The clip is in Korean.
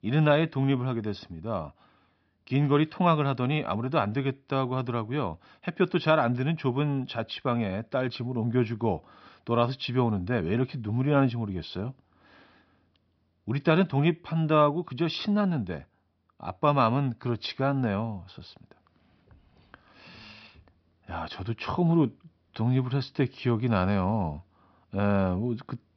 이른 나이에 독립을 하게 됐습니다. 긴 거리 통학을 하더니 아무래도 안 되겠다고 하더라고요. 햇볕도 잘안 드는 좁은 자취방에 딸 짐을 옮겨주고 돌아서 집에 오는데 왜 이렇게 눈물이 나는지 모르겠어요. 우리 딸은 독립한다고 그저 신났는데 아빠 마음은 그렇지가 않네요. 썼습니다. 야, 저도 처음으로 독립을 했을 때 기억이 나네요. 에 뭐,